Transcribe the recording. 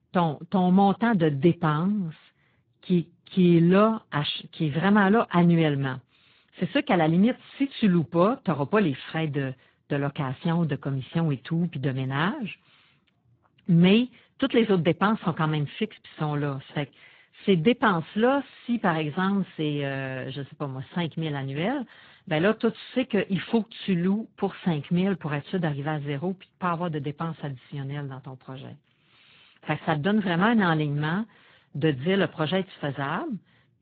ton, ton montant de dépenses qui, qui est là, qui est vraiment là annuellement. C'est sûr qu'à la limite, si tu loues pas, tu auras pas les frais de, de location, de commission et tout, puis de ménage. Mais toutes les autres dépenses sont quand même fixes puis sont là. Fait que, ces dépenses-là, si par exemple, c'est, euh, je ne sais pas moi, 5 000 annuels, bien là, toi, tu sais qu'il faut que tu loues pour 5 000 pour être sûr d'arriver à zéro puis de ne pas avoir de dépenses additionnelles dans ton projet. Ça fait que ça te donne vraiment un alignement de dire le projet est-il faisable,